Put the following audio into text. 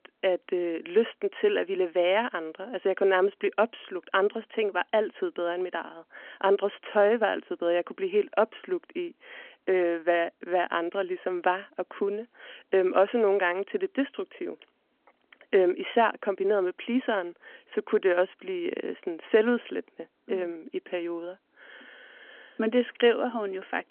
at øh, lysten til at ville være andre, altså jeg kunne nærmest blive opslugt. Andres ting var altid bedre end mit eget. Andres tøj var altid bedre. Jeg kunne blive helt opslugt i, øh, hvad, hvad andre ligesom var og kunne. Øh, også nogle gange til det destruktive. Øh, især kombineret med pliseren, så kunne det også blive øh, sådan selvudslættende øh, i perioder. Men det skriver hun jo